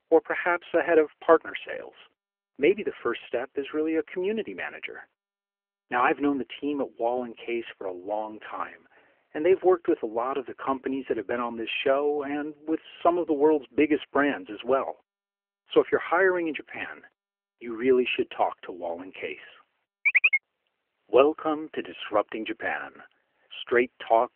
or perhaps ahead of partner sales maybe the first step is really a community manager now i've known the team at wall and case for a long time and they've worked with a lot of the companies that have been on this show and with some of the world's biggest brands as well so if you're hiring in japan you really should talk to wall and case welcome to disrupting japan straight